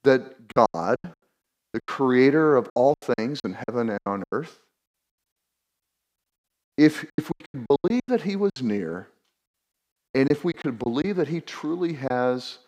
that God. The creator of all things in heaven and on earth, if, if we could believe that he was near, and if we could believe that he truly has